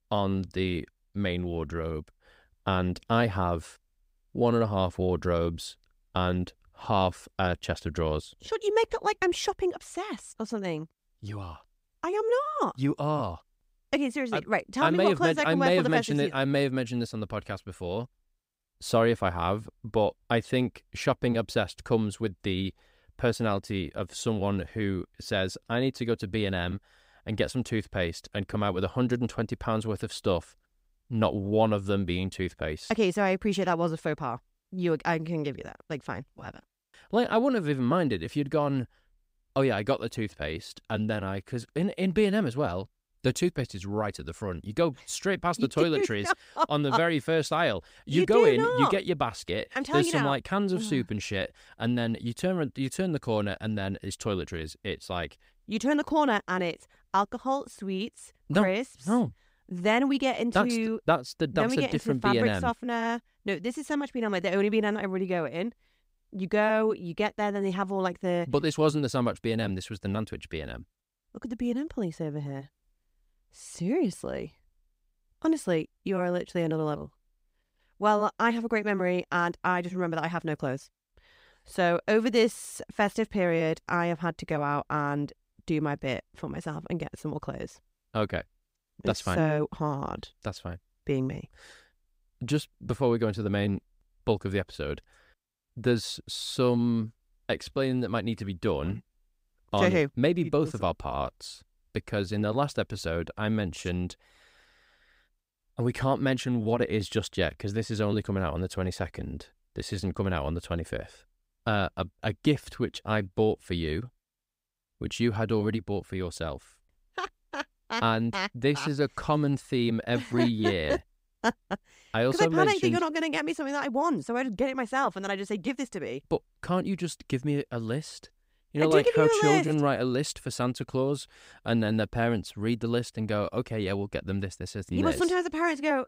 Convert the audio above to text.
on the main wardrobe, and I have one and a half wardrobes and half a uh, chest of drawers. Should you make it like I'm shopping obsessed or something? You are. I am not. You are. Okay, seriously, uh, right? Tell I me may what have clothes made, I can I wear may have the it, I may have mentioned this on the podcast before. Sorry if I have, but I think shopping obsessed comes with the personality of someone who says, "I need to go to B and M and get some toothpaste and come out with 120 pounds worth of stuff, not one of them being toothpaste." Okay, so I appreciate that was a faux pas. You, I can give you that. Like, fine, whatever. Like, I wouldn't have even minded if you'd gone. Oh yeah, I got the toothpaste, and then I, because in in B and M as well. The toothpaste is right at the front. You go straight past the toiletries on the very first aisle. You, you go in, not. you get your basket. I'm there's you some now. like cans of Ugh. soup and shit, and then you turn you turn the corner, and then it's toiletries. It's like you turn the corner and it's alcohol, sweets, crisps. No, no. Then we get into that's, that's the that's then we a get different B and No, this is much B and M. Like the only B and M that I really go in. You go, you get there, then they have all like the. But this wasn't the sandwich B and This was the Nantwich B and M. Look at the B police over here. Seriously? Honestly, you are literally another level. Well, I have a great memory and I just remember that I have no clothes. So, over this festive period, I have had to go out and do my bit for myself and get some more clothes. Okay. That's it's fine. so hard. That's fine. Being me. Just before we go into the main bulk of the episode, there's some explaining that might need to be done on so maybe He'd both awesome. of our parts because in the last episode i mentioned and we can't mention what it is just yet because this is only coming out on the 22nd this isn't coming out on the 25th uh, a, a gift which i bought for you which you had already bought for yourself and this is a common theme every year because I, I panic that you're not going to get me something that i want so i get it myself and then i just say give this to me but can't you just give me a list you know, uh, like you how children list? write a list for Santa Claus, and then their parents read the list and go, "Okay, yeah, we'll get them this, this, is this." And you know, sometimes the parents go,